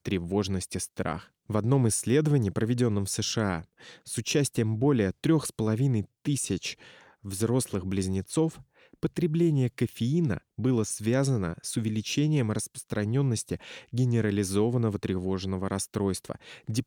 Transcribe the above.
тревожность и страх. В одном исследовании, проведенном в США с участием более 3500 Взрослых близнецов потребление кофеина было связано с увеличением распространенности генерализованного тревожного расстройства,